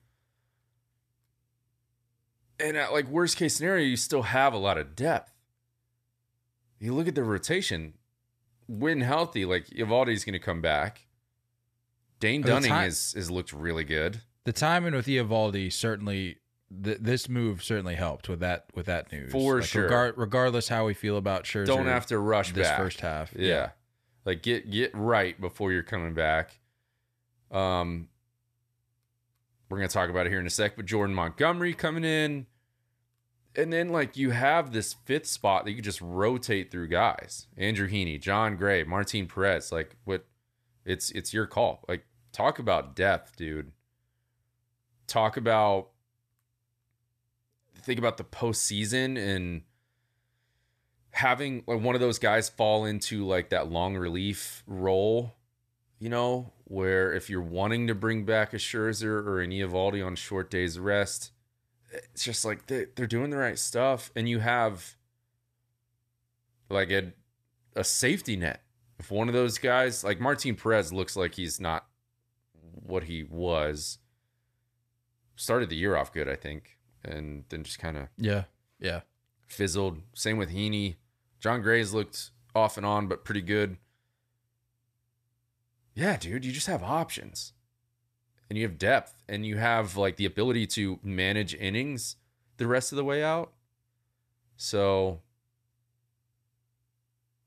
And at like worst case scenario, you still have a lot of depth. You look at the rotation win healthy like Evaldi is going to come back Dane Dunning has ti- is, is looked really good the timing with Ivaldi certainly th- this move certainly helped with that with that news for like, sure regar- regardless how we feel about Scherzer don't have to rush this back. first half yeah. yeah like get get right before you're coming back um we're gonna talk about it here in a sec but Jordan Montgomery coming in and then, like you have this fifth spot that you can just rotate through guys: Andrew Heaney, John Gray, Martín Pérez. Like, what? It's it's your call. Like, talk about death, dude. Talk about. Think about the postseason and having like one of those guys fall into like that long relief role, you know, where if you're wanting to bring back a Scherzer or an Ivaldi on short days rest. It's just like they're doing the right stuff and you have like a a safety net if one of those guys like Martin Perez looks like he's not what he was started the year off good I think and then just kind of yeah yeah fizzled same with Heaney John Grays looked off and on but pretty good. yeah dude you just have options and you have depth and you have like the ability to manage innings the rest of the way out so